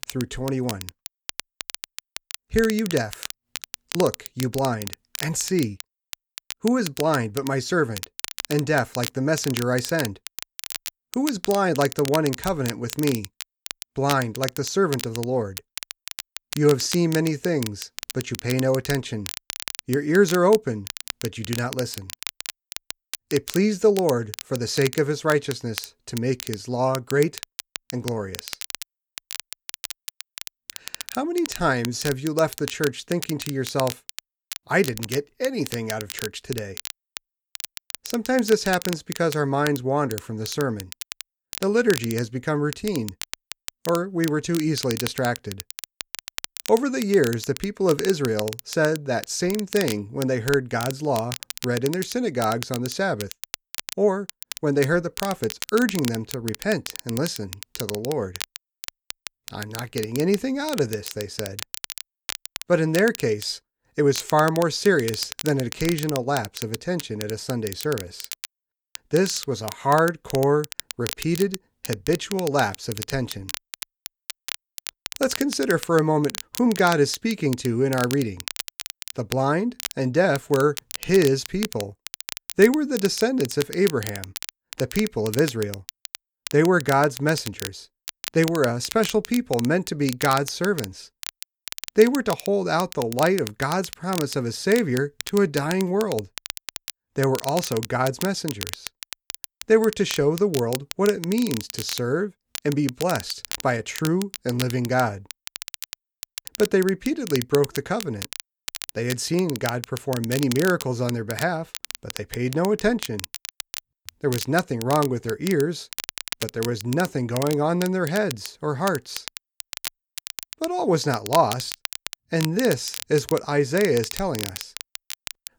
through 21 hear you deaf look you blind and see who is blind but my servant and deaf like the messenger i send who is blind like the one in covenant with me blind like the servant of the lord you have seen many things but you pay no attention. Your ears are open, but you do not listen. It pleased the Lord for the sake of his righteousness to make his law great and glorious. How many times have you left the church thinking to yourself, I didn't get anything out of church today? Sometimes this happens because our minds wander from the sermon, the liturgy has become routine, or we were too easily distracted. Over the years, the people of Israel said that same thing when they heard God's law read in their synagogues on the Sabbath, or when they heard the prophets urging them to repent and listen to the Lord. I'm not getting anything out of this, they said. But in their case, it was far more serious than an occasional lapse of attention at a Sunday service. This was a hardcore, repeated, habitual lapse of attention. Let's consider for a moment whom God is speaking to in our reading. The blind and deaf were His people. They were the descendants of Abraham, the people of Israel. They were God's messengers. They were a special people meant to be God's servants. They were to hold out the light of God's promise of a Savior to a dying world. They were also God's messengers. They were to show the world what it means to serve and be blessed. By a true and living God. But they repeatedly broke the covenant. They had seen God perform many miracles on their behalf, but they paid no attention. There was nothing wrong with their ears, but there was nothing going on in their heads or hearts. But all was not lost, and this is what Isaiah is telling us.